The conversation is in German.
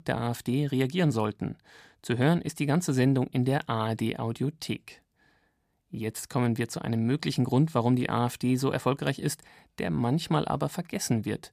der AFD reagieren sollten. Zu hören ist die ganze Sendung in der ARD Audiothek. Jetzt kommen wir zu einem möglichen Grund, warum die AfD so erfolgreich ist, der manchmal aber vergessen wird.